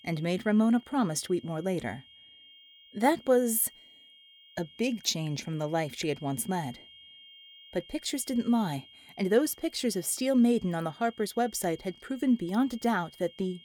and made Ramona promise to eat more later. That was a big change from the life she had once led. But pictures didn't lie, and those pictures of Steel Maiden on the Harper's website had proven beyond a doubt that the